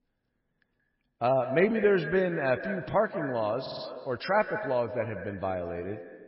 maybe there's been a few parking laws or traffic laws that have been violated.